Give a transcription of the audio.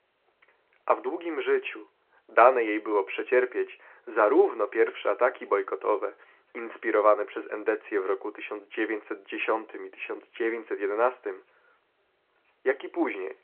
A w długim życiu dane jej było przecierpieć zarówno pierwsze ataki bojkotowe inspirowane przez endecję w roku 1910 i 1911, jak i później,